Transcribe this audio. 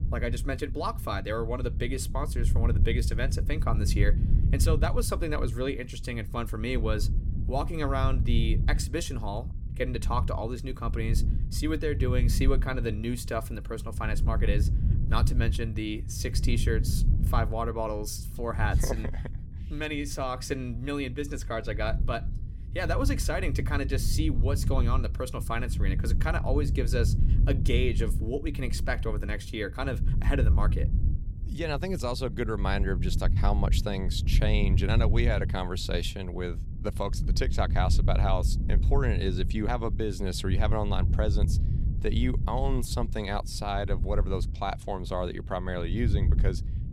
like I just mentioned BlockFi they were one of the biggest sponsors for one of the biggest events at FinCon this year and so that was something that was really interesting and fun for me was walking around the exhibition hall getting to talk to all these new companies see what they're doing see what kind of the new stuff in the personal finance market is not to mention the 6 t-shirts 5 water bottles 4 hats and many socks and million business cards I got but yeah, that was exciting to kind of just see what's going on in the personal finance arena because it kind of always gives us a gauge of what we can expect over the next year, kind of ahead of the market. Yeah, and I think it's also a good reminder of just like how much things change. And I know we had a conversation with the folks at the TikTok house about how it's important it is if you have a business or you have an online presence that you own something outside of whatever those platforms are that you're primarily using, because